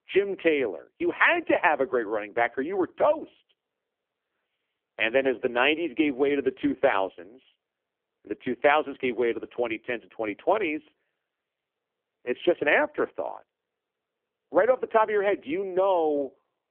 Jim Taylor. You had to have a great running back, or you were toast. And then as the 90s gave way to the 2000s, the 2000s gave way to the 2010s and 2020s. It's just an afterthought. Right off the top of your head, do you know